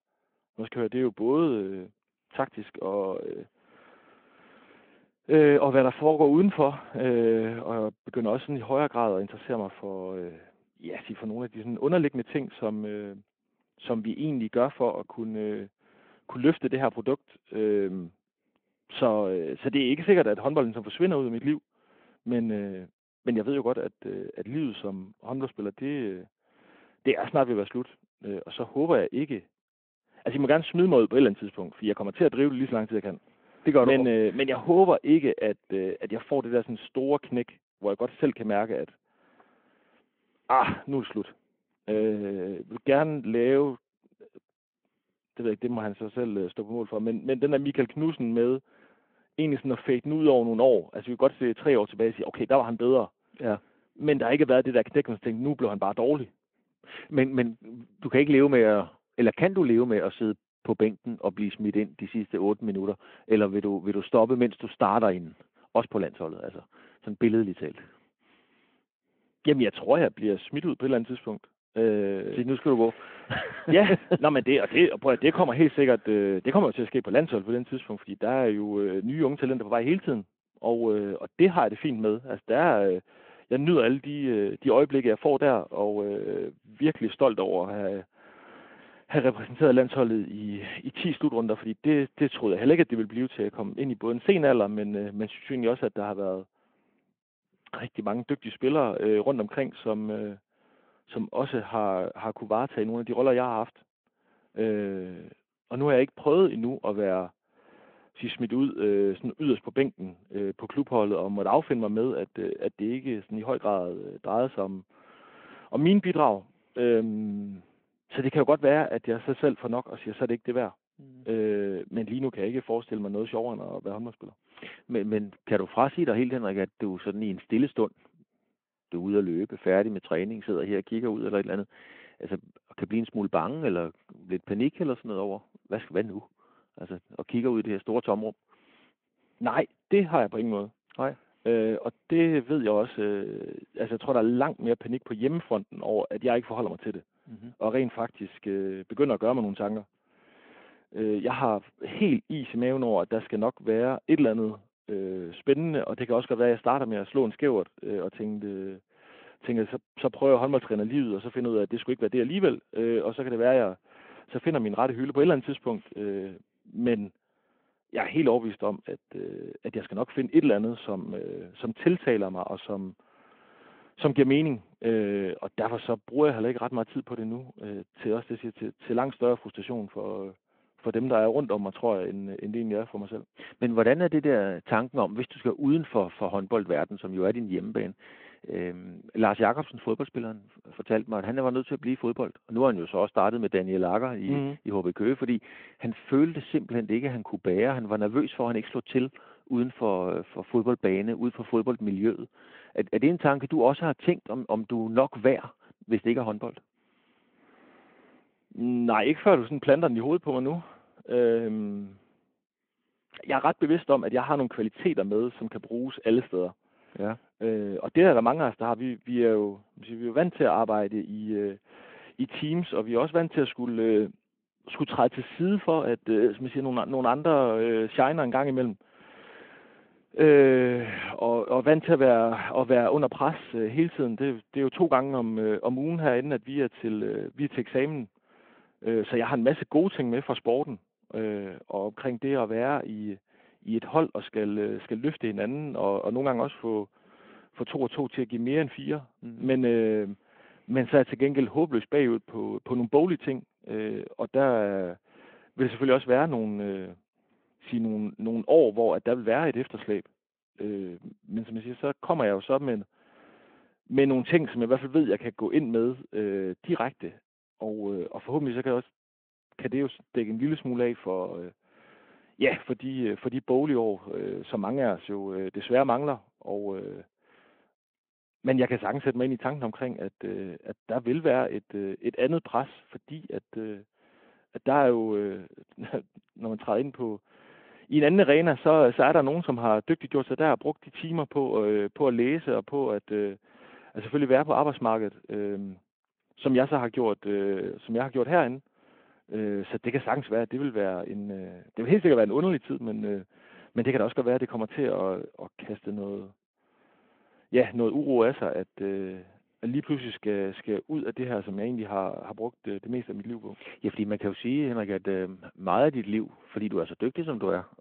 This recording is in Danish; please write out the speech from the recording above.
skal det er jo både øh, taktisk og øh, øh, og hvad der foregår udenfor, øh, Og og begynder også sådan i højere grad at interessere mig for øh, ja, for nogle af de sådan underliggende ting, som øh, som vi egentlig gør for at kunne øh, kunne løfte det her produkt. Øhm, så, så det er ikke sikkert, at som forsvinder ud af mit liv. Men, øh, men jeg ved jo godt, at, øh, at livet som håndboldspiller, det, det er snart ved at være slut. Øh, og så håber jeg ikke. Altså, jeg må gerne smide mig ud på et eller andet tidspunkt, for jeg kommer til at drive det lige så lang tid, jeg kan. Det gør det men, øh, men jeg håber ikke, at, øh, at jeg får det der sådan store knæk, hvor jeg godt selv kan mærke, at. Ah, nu er det slut. Jeg øh, vil gerne lave det, ved jeg ikke, det må han så selv stå på mål for. Men, men den er Michael Knudsen med egentlig sådan at fade ud over nogle år. Altså vi kan godt se tre år tilbage og sige, okay, der var han bedre. Ja. Men der har ikke været det der knæk, man tænker, nu blev han bare dårlig. Men, men du kan ikke leve med at, eller kan du leve med at sidde på bænken og blive smidt ind de sidste 8 minutter? Eller vil du, vil du stoppe, mens du starter inden? Også på landsholdet, altså sådan billedligt talt. Jamen, jeg tror, jeg bliver smidt ud på et eller andet tidspunkt. Øh, Så nu skal du gå. ja, nå, det, og det, og brug, det kommer helt sikkert det kommer jo til at ske på landshold på den tidspunkt, fordi der er jo øh, nye unge talenter på vej hele tiden, og, øh, og det har jeg det fint med. Altså, der er, øh, jeg nyder alle de, øh, de øjeblikke, jeg får der, og er øh, virkelig stolt over at have, have, repræsenteret landsholdet i, i 10 slutrunder, fordi det, det troede jeg heller ikke, at det ville blive til at komme ind i både en sen alder, men øh, man synes også, at der har været rigtig mange dygtige spillere øh, rundt omkring, som... Øh, som også har, har kunne varetage nogle af de roller, jeg har haft. Øh, og nu har jeg ikke prøvet endnu at være sig smidt ud øh, sådan yderst på bænken øh, på klubholdet, og måtte affinde mig med, at, øh, at det ikke sådan i høj grad øh, drejede sig om, om min bidrag. Øh, så det kan jo godt være, at jeg så selv for nok og siger, så er det ikke det værd. Mm. Øh, men lige nu kan jeg ikke forestille mig noget sjovere, end at være håndboldspiller. Men, men kan du frasige dig helt, Henrik, at du sådan i en stille stund du er ude at løbe, færdig med træning, sidder her og kigger ud eller et eller andet, altså kan jeg blive en smule bange eller lidt panik eller sådan noget over, hvad skal hvad nu? Altså, og kigger ud i det her store tomrum. Nej, det har jeg på ingen måde. Nej. Øh, og det ved jeg også. Øh, altså, jeg tror, der er langt mere panik på hjemmefronten over, at jeg ikke forholder mig til det. Mm-hmm. Og rent faktisk øh, begynder at gøre mig nogle tanker. Øh, jeg har helt is i maven over, at der skal nok være et eller andet Uh, spændende og det kan også godt være at jeg starter med at slå en skævt uh, og tænker så, så prøver jeg at livet og så finder jeg at det skulle ikke være det alligevel uh, og så kan det være at jeg, så finder min rette hylde på et eller andet tidspunkt uh, men jeg er helt overbevist om at uh, at jeg skal nok finde et eller andet som uh, som tiltaler mig og som som giver mening uh, og derfor så bruger jeg heller ikke ret meget tid på det nu uh, til også det siger til, til langt større frustration for uh, for dem, der er rundt om mig, tror jeg, end det egentlig er for mig selv. Men hvordan er det der tanken om, hvis du skal uden for, for håndboldverdenen, som jo er din hjemmebane? Øhm, Lars Jakobsen fodboldspilleren, fortalte mig, at han var nødt til at blive fodbold. og Nu har han jo så også startet med Daniel Acker i, mm. i HB Køge, fordi han følte simpelthen ikke, at han kunne bære. Han var nervøs for, at han ikke slog til uden for, for fodboldbane, uden for fodboldmiljøet. Er, er det en tanke, du også har tænkt, om om du nok værd, hvis det ikke er håndbold? Nej, ikke før du sådan planter den i hovedet på mig nu. Øhm, jeg er ret bevidst om, at jeg har nogle kvaliteter med, som kan bruges alle steder. Ja. Øh, og det der er der mange af os, der har. Vi, vi, er jo, siger, vi er jo vant til at arbejde i øh, i teams, og vi er også vant til at skulle øh, skulle træde til side for, at øh, som jeg siger, nogle, nogle andre øh, shiner en gang imellem. Øh, og, og vant til at være, at være under pres øh, hele tiden. Det, det er jo to gange om, øh, om ugen herinde, at vi er til, øh, vi er til eksamen. Så jeg har en masse gode ting med fra sporten øh, og omkring det at være i, i et hold og skal skal løfte hinanden og, og nogle gange også få få to og to til at give mere end fire, mm. men øh, men så er jeg til gengæld håbløs bagud på på nogle boligting, øh, og der vil det selvfølgelig også være nogle øh, sige nogle, nogle år, hvor at der vil være et efterslab. Øh, men som jeg siger så kommer jeg jo så med med nogle ting, som jeg i hvert fald ved, jeg kan gå ind med øh, direkte. Og, øh, og forhåbentlig så kan det også kan det jo dække en lille smule af for ja, øh, yeah, fordi de, for de boligår, øh, så mange af os jo øh, desværre mangler og øh, men jeg kan sagtens sætte mig ind i tanken omkring at øh, at der vil være et øh, et andet pres, fordi at øh, at der er jo øh, når man træder ind på i en anden arena, så, så er der nogen som har dygtigt gjort sig der og brugt de timer på øh, på at læse og på at øh, altså være på arbejdsmarkedet, øh, som jeg så har gjort, øh, som jeg har gjort herinde. Øh, så det kan sagtens være, at det vil være en, øh, det vil helt sikkert være en underlig tid, men, øh, men det kan da også godt være, at det kommer til at, at, kaste noget, ja, noget uro af sig, at, øh, lige pludselig skal, skal ud af det her som jeg egentlig har, har brugt det meste af mit liv på. Ja, fordi man kan jo sige Henrik at øh, meget af dit liv, fordi du er så dygtig som du er